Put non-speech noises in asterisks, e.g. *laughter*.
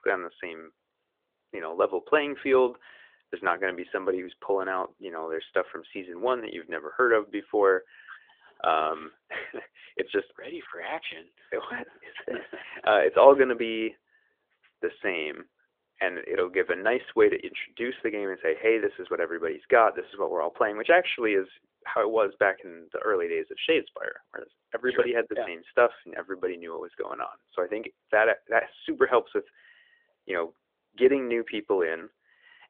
on the same, you know, level playing field. There's not gonna be somebody who's pulling out, you know, their stuff from season one that you've never heard of before. Um, *laughs* It's just ready for action. What is this? Uh, it's all going to be the same, and it'll give a nice way to introduce the game and say, "Hey, this is what everybody's got. This is what we're all playing." Which actually is how it was back in the early days of Shadespire, where everybody sure. had the yeah. same stuff and everybody knew what was going on. So I think that that super helps with you know getting new people in,